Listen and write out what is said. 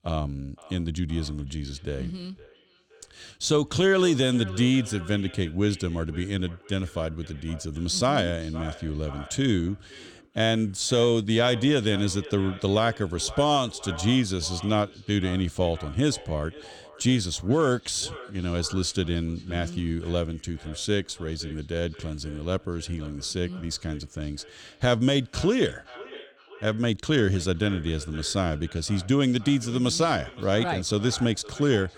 um, in the Judaism of Jesus day mm-hmm. So clearly then the deeds that vindicate wisdom are to be in identified with the deeds of the Messiah mm-hmm. in Matthew 11:2 and so the idea then is that the the lack of response to Jesus is not due to any fault on his part Jesus works you know as listed in Matthew 11:2 mm-hmm. through 6 raising the dead cleansing the lepers healing the sick mm-hmm. these kinds of things have made clear have made clear his identity as the messiah because he's doing the deeds of the messiah right, right. and so this makes clear